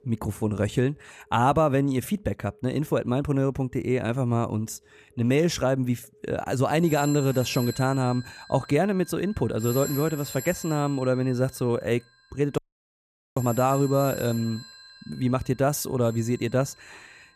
Mikrofon röcheln. Aber wenn ihr Feedback habt, ne, info.mindponeuro.de, einfach mal uns eine Mail schreiben, wie äh, also einige andere das schon getan haben. Auch gerne mit so Input. Also sollten wir heute was vergessen haben oder wenn ihr sagt, so, ey, redet doch mal darüber, ähm, wie macht ihr das oder wie seht ihr das?